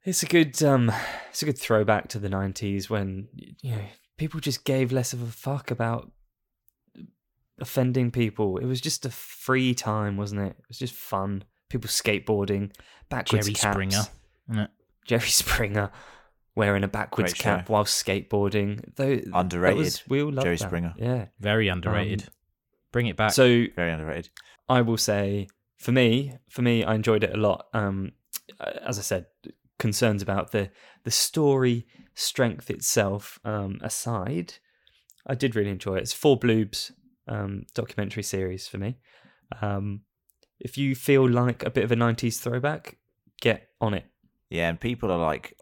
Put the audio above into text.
it's a good um it's a good throwback to the '90s when you know people just gave less of a fuck about offending people. It was just a free time, wasn't it? It was just fun. People skateboarding backwards. Jerry caps, Springer. Yeah. Jerry Springer wearing a backwards Great cap while skateboarding. Though underrated. That was, we all love Jerry Springer. That. Yeah, very underrated. Um, Bring it back. So very underrated. I will say for me for me, i enjoyed it a lot um, as i said concerns about the the story strength itself um, aside i did really enjoy it it's four bloobs, um documentary series for me um, if you feel like a bit of a 90s throwback get on it yeah and people are like